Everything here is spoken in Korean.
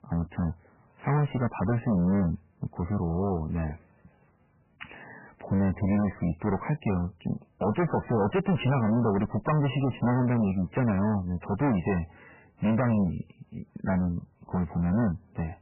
아무튼 상원 씨가 받을 수 있는 곳으로. 네. 보내 드릴 수 있도록 할게요. 좀 어쩔 수 없어요. 어쨌든 지나갑니다. 우리 국방부식에 지나간다는 얘기 있잖아요. 네, 저도 이제 민방위라는 걸 보면은 네,